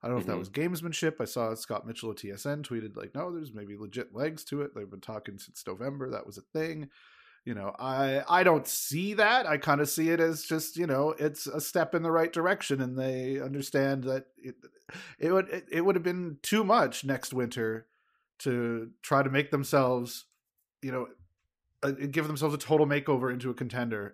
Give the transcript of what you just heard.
if mm-hmm. that was gamesmanship. I saw Scott Mitchell at TSN tweeted like, no, there's maybe legit legs to it. They've been talking since November. That was a thing. You know, I I don't see that. I kind of see it as just you know it's a step in the right direction, and they understand that it it would it would have been too much next winter to try to make themselves you know give themselves a total makeover into a contender